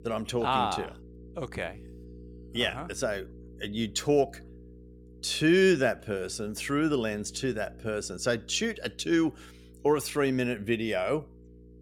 that I'm talking ah. to? Okay. Uh-huh. Yeah, so you talk to that person through the lens to that person. So shoot a 2 or a 3 minute video